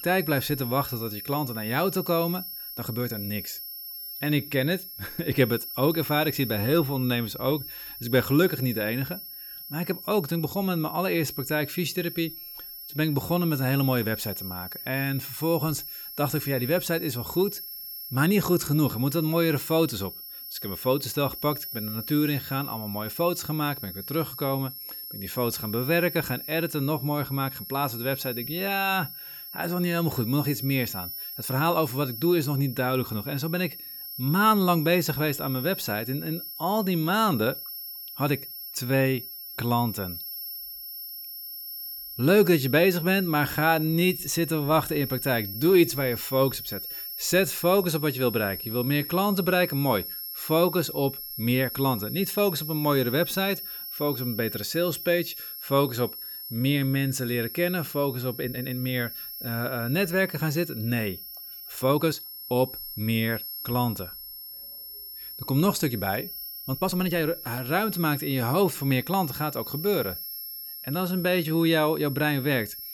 blijft zitten wachten tot je klanten naar jou toe komen, dan gebeurt er niks. En ik ken het. Ik heb het ook ervaren. Ik zie het bij heel veel ondernemers ook. Dus ik ben gelukkig niet de enige. Maar ik heb ook, toen ik begon met mijn allereerste praktijk fysiotherapie, toen ben ik begonnen met een hele mooie website te maken. En vervolgens dacht ik van ja, die website is wel goed, maar niet goed genoeg. Er moeten wat mooiere foto's op. Dus ik heb een foto's gepakt, ik ben de natuur ingegaan, allemaal mooie foto's gemaakt, ben ik weer teruggekomen. Ben ik ben die foto's gaan bewerken, gaan editen, nog mooier gemaakt, gaan plaatsen op de website. Ik denk: Ja, hij is nog niet helemaal goed, er moet nog iets meer staan. Het verhaal over wat ik doe is nog niet duidelijk genoeg. En zo ben ik maandenlang bezig geweest aan mijn website. En in al die maanden had ik twee klanten. Leuk dat je bezig bent, maar ga niet zitten wachten in praktijk. Doe iets waar je focus op zet. Zet focus op wat je wil bereiken. Je wil meer klanten bereiken? Mooi. Focus op meer klanten. Niet focus op een mooiere website, focus op een betere sales page, focus op meer mensen leren kennen, focus op in, in, in meer uh, netwerken gaan zitten. Nee, focus op meer klanten. Er komt nog een stukje bij. Want pas op het moment dat jij ruimte maakt in je hoofd voor meer klanten, gaat het ook gebeuren. En dat is een beetje hoe jou, jouw brein werkt.